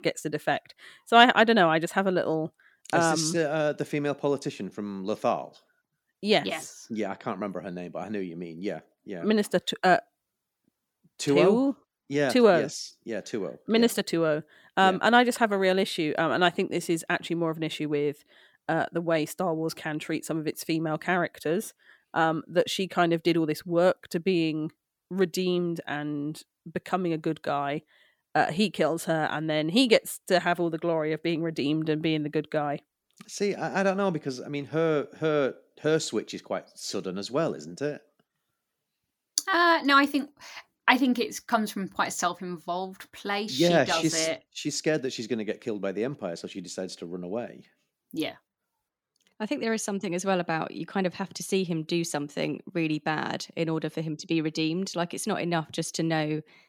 gets the defect so i i don't know i just have a little Is um, this, uh, uh the female politician from Lothal yes. yes yeah i can't remember her name but i know what you mean yeah yeah minister tu- uh, tuo? tuo yeah tuo. yes. yeah tuo minister yes. tuo um, yeah. and i just have a real issue um, and i think this is actually more of an issue with uh, the way star wars can treat some of its female characters um, that she kind of did all this work to being redeemed and becoming a good guy uh, he kills her and then he gets to have all the glory of being redeemed and being the good guy see i, I don't know because i mean her her her switch is quite sudden as well isn't it uh, no i think I think it comes from quite a self involved place. Yeah, she does she's, it. She's scared that she's going to get killed by the Empire, so she decides to run away. Yeah. I think there is something as well about you kind of have to see him do something really bad in order for him to be redeemed. Like, it's not enough just to know